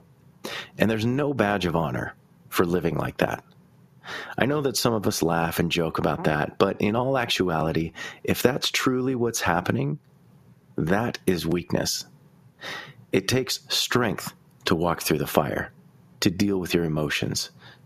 And there's no badge of honor for living like that. I know that some of us laugh and joke about that, but in all actuality, if that's truly what's happening, that is weakness. It takes strength to walk through the fire, to deal with your emotions.